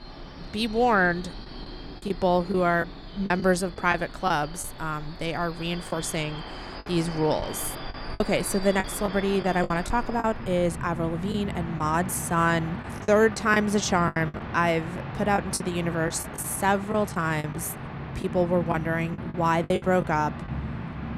be warned, people who are. Members of private clubs, um, they are reinforcing these rules. Okay, so the next celebrity that I want to talk about is Avril Lavigne and Maude's son. Third times a charm. I've put out into the universe several times. People were wondering why they broke up.